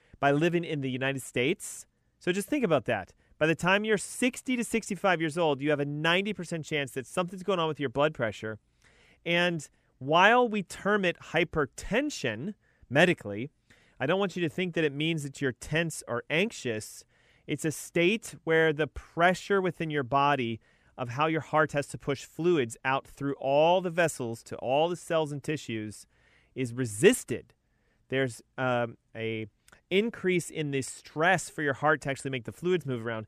by living in the United States. So just think about that. By the time you're 60 to 65 years old, you have a 90% chance that something's going on with your blood pressure. And while we term it hypertension medically, I don't want you to think that it means that you're tense or anxious. It's a state where the pressure within your body of how your heart has to push fluids out through all the vessels to all the cells and tissues is resisted. There's uh, an increase in the stress for your heart to actually make the fluids move around.